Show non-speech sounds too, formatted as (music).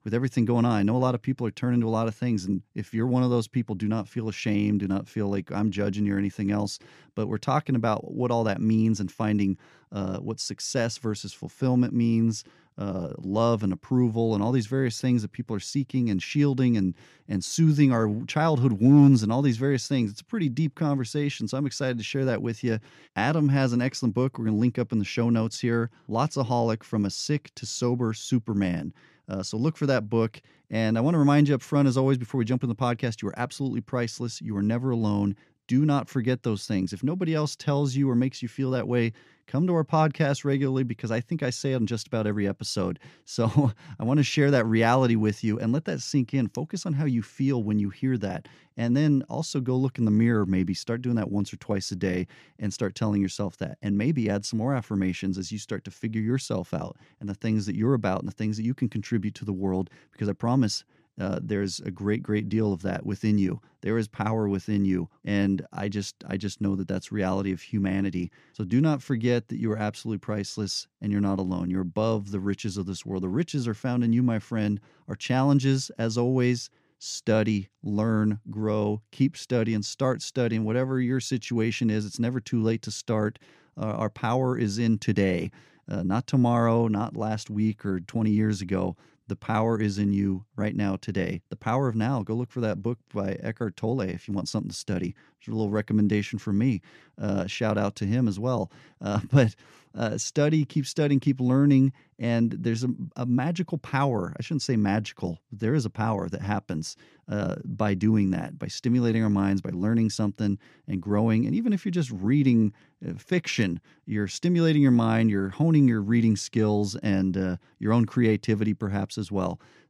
with everything going on i know a lot of people are turning to a lot of things and if you're one of those people do not feel ashamed do not feel like i'm judging you or anything else but we're talking about what all that means and finding uh, what success versus fulfillment means uh, love and approval, and all these various things that people are seeking and shielding and and soothing our childhood wounds, and all these various things. It's a pretty deep conversation. So I'm excited to share that with you. Adam has an excellent book we're going to link up in the show notes here Lots of Holic from a Sick to Sober Superman. Uh, so look for that book. And I want to remind you up front, as always, before we jump in the podcast, you are absolutely priceless. You are never alone. Do not forget those things. If nobody else tells you or makes you feel that way, come to our podcast regularly because I think I say it on just about every episode. So (laughs) I want to share that reality with you and let that sink in. Focus on how you feel when you hear that. And then also go look in the mirror, maybe start doing that once or twice a day and start telling yourself that. And maybe add some more affirmations as you start to figure yourself out and the things that you're about and the things that you can contribute to the world. Because I promise. Uh, there's a great great deal of that within you there is power within you and i just i just know that that's reality of humanity so do not forget that you are absolutely priceless and you're not alone you're above the riches of this world the riches are found in you my friend our challenges as always study learn grow keep studying start studying whatever your situation is it's never too late to start uh, our power is in today uh, not tomorrow not last week or 20 years ago the power is in you right now today the power of now go look for that book by eckhart tolle if you want something to study it's a little recommendation for me uh, shout out to him as well uh, but uh, study, keep studying, keep learning. And there's a, a magical power. I shouldn't say magical, there is a power that happens uh, by doing that, by stimulating our minds, by learning something and growing. And even if you're just reading uh, fiction, you're stimulating your mind, you're honing your reading skills and uh, your own creativity, perhaps as well.